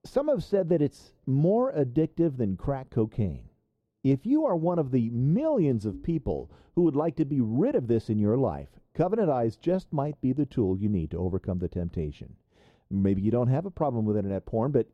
Some have said that it's more addictive than crack cocaine. If you are one of the millions of people who would like to be rid of this in your life, Covenant Eyes just might be the tool you need to overcome the temptation. Maybe you don't have a problem with internet porn, but